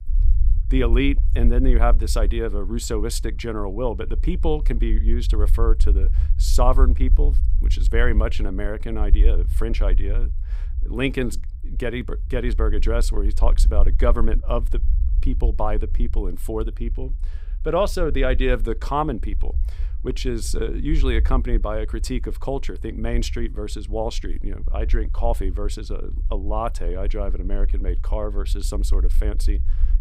the elite and then you have this idea of a rousseauistic general will but the people can be used to refer to the sovereign people which is very much an american idea a french idea lincoln's gettysburg address where he talks about a government of the people by the people and for the people but also the idea of the common people which is uh, usually accompanied by a critique of culture think main street versus wall street you know i drink coffee versus a, a latte i drive an american made car versus some sort of fancy